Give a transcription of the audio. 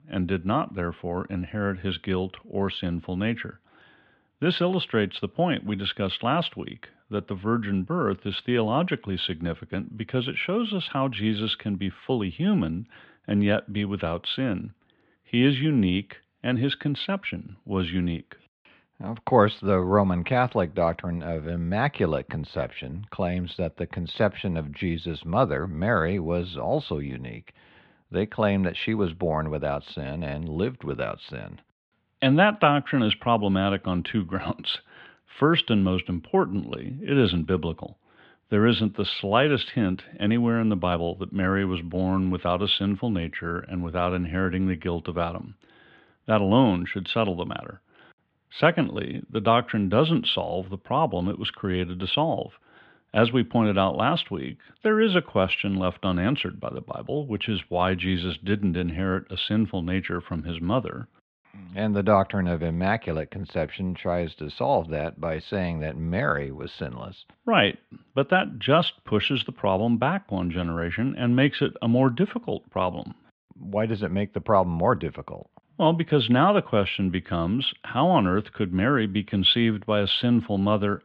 and did not, therefore, inherit his guilt or sinful nature. This illustrates the point we discussed last week that the virgin birth is theologically significant because it shows us how Jesus can be fully human and yet be without sin. He is unique, and his conception was unique. Of course, the Roman Catholic doctrine of immaculate conception claims that the conception of Jesus' mother, Mary, was also unique. They claim that she was born without sin and lived without sin. And that doctrine is problematic on two grounds. First and most importantly, it isn't biblical. There isn't the slightest hint anywhere in the Bible that Mary was born without a sinful nature and without inheriting the guilt of Adam. That alone should settle the matter. Secondly, the doctrine doesn't solve the problem it was created to solve. As we pointed out last week, there is a question left unanswered by the Bible, which is why Jesus didn't inherit a sinful nature from his mother. And the doctrine of immaculate conception tries to solve that by saying that Mary was sinless. Right, but that just pushes the problem back one generation and makes it a more difficult problem. Why does it make the problem more difficult? Well, because now the question becomes how on earth could Mary be conceived by a sinful mother